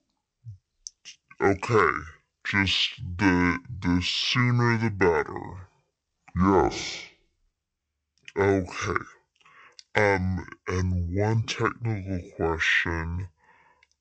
okay just the the sooner the better yes okay um and one technical question